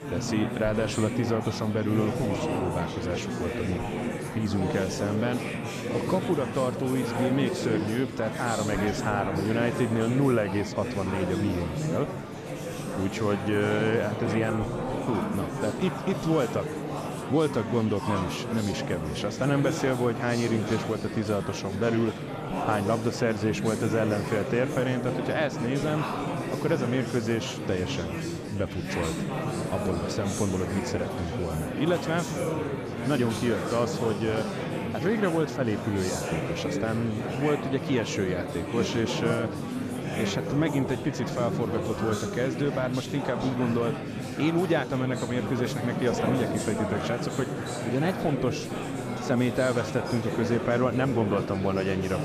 teszi. Ráadásul a 16-oson belül 20 próbálkozásuk volt, ami tízünkkel szemben. A kapura tartó izgé még szörnyűbb, tehát 3,3 a Unitednél, 0,64 a miénknél. Úgyhogy hát ez ilyen, hú, na, no, tehát itt, itt, voltak. Voltak gondok, nem is, nem is, kevés. Aztán nem beszélve, hogy hány érintés volt a 16 belül, hány labdaszerzés volt az ellenfél térfelén, tehát hogyha ezt nézem, akkor ez a mérkőzés teljesen befutcsolt abból a szempontból, hogy mit szerettünk volna. Illetve nagyon kijött az, hogy Hát végre volt felépülő játékos, aztán volt ugye kieső játékos, és, és, hát megint egy picit felforgatott volt a kezdő, bár most inkább úgy gondolt, én úgy álltam ennek a mérkőzésnek neki, aztán mindjárt kifejtétek srácok, hogy ugyan egy fontos szemét elvesztettünk a középáról, nem gondoltam volna, hogy ennyire